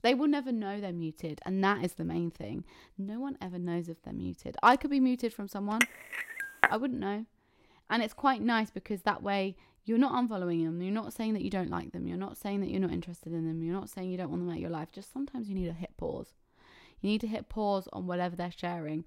they will never know they're muted and that is the main thing no one ever knows if they're muted i could be muted from someone i wouldn't know and it's quite nice because that way you're not unfollowing them, you're not saying that you don't like them, you're not saying that you're not interested in them, you're not saying you don't want them out of your life. Just sometimes you need a hit pause. You need to hit pause on whatever they're sharing.